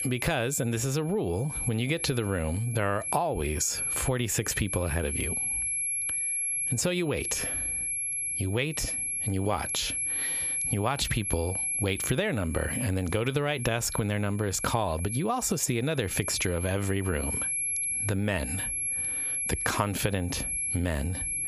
Because, and this is a rule, when you get to the room, there are always 46 people ahead of you. And so you wait. You wait, and you watch. You watch people wait for their number, and then go to the right desk when their number is called. But you also see another fixture of every room the men, the confident, Men.